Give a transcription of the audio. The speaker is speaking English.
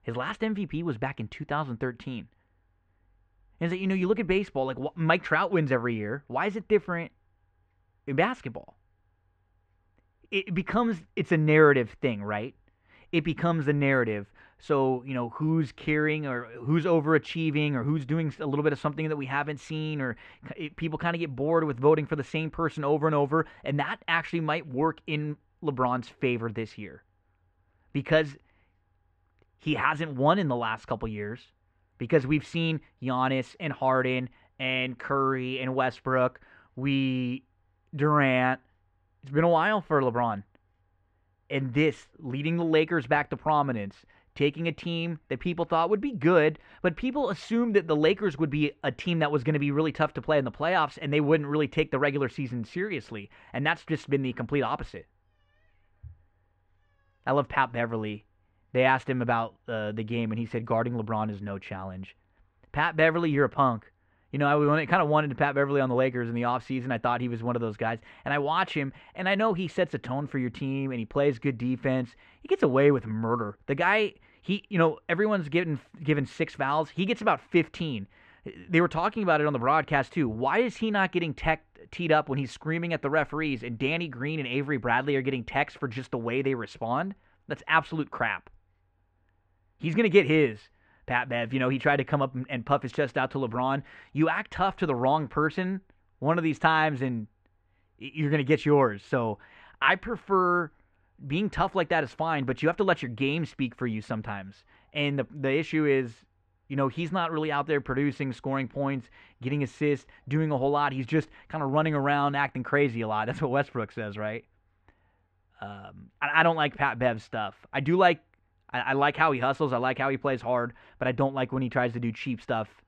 his last mvp was back in 2013 is that you know you look at baseball like mike trout wins every year why is it different in basketball it becomes it's a narrative thing right it becomes a narrative so you know who's caring or who's overachieving or who's doing a little bit of something that we haven't seen or people kind of get bored with voting for the same person over and over and that actually might work in LeBron's favor this year because he hasn't won in the last couple years. Because we've seen Giannis and Harden and Curry and Westbrook, we Durant, it's been a while for LeBron. And this leading the Lakers back to prominence, taking a team that people thought would be good, but people assumed that the Lakers would be a team that was going to be really tough to play in the playoffs and they wouldn't really take the regular season seriously. And that's just been the complete opposite i love pat beverly they asked him about uh, the game and he said guarding lebron is no challenge pat beverly you're a punk you know i kind of wanted to pat beverly on the lakers in the offseason i thought he was one of those guys and i watch him and i know he sets a tone for your team and he plays good defense he gets away with murder the guy he you know everyone's getting given six fouls he gets about 15 they were talking about it on the broadcast too. Why is he not getting tech teed up when he's screaming at the referees and Danny Green and Avery Bradley are getting text for just the way they respond? That's absolute crap. He's gonna get his Pat bev, you know he tried to come up and puff his chest out to LeBron. You act tough to the wrong person one of these times and you're gonna get yours. So I prefer being tough like that is fine, but you have to let your game speak for you sometimes and the the issue is, you know he's not really out there producing scoring points getting assists doing a whole lot he's just kind of running around acting crazy a lot that's what westbrook says right um, i don't like pat bev's stuff i do like i like how he hustles i like how he plays hard but i don't like when he tries to do cheap stuff